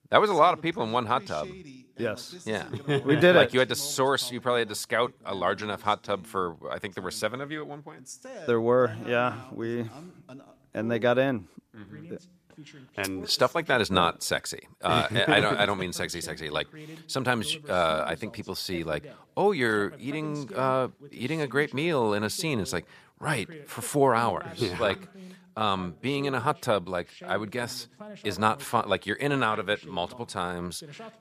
that was a lot of people in one hot tub. Yes. Yeah, we did it. Like you had to source. You probably had to scout a large enough hot tub for. I think there were seven of you at one point. There were. Yeah, we. And they got in. Mm-hmm. And stuff like that is not sexy. Uh, I, don't, I don't mean sexy, sexy. Like sometimes uh, I think people see, like, oh, you're eating, uh, eating a great meal in a scene. It's like, right, for four hours. Yeah. Like um, being in a hot tub, like, I would guess is not fun. Like you're in and out of it multiple times.